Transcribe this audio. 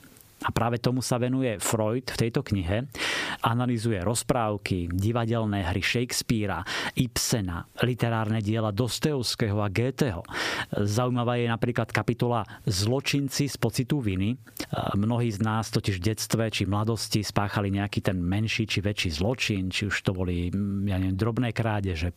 A práve tomu sa venuje Freud v tejto knihe. Analizuje rozprávky, divadelné hry Shakespearea, Ibsena, literárne diela Dostojevského a Goetheho. Zaujímavá je napríklad kapitola Zločinci z pocitu viny, Mnohí z nás totiž v detstve či mladosti spáchali nejaký ten menší či väčší zločin, či už to boli ja neviem, drobné krádeže,